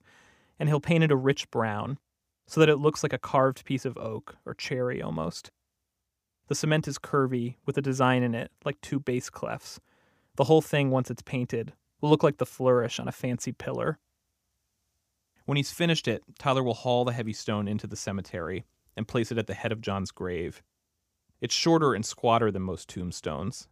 and he'll paint it a rich brown, so that it looks like a carved piece of oak or cherry almost. The cement is curvy, with a design in it like two base clefts. The whole thing, once it's painted, will look like the flourish on a fancy pillar. When he's finished it, Tyler will haul the heavy stone into the cemetery. And place it at the head of John's grave. It's shorter and squatter than most tombstones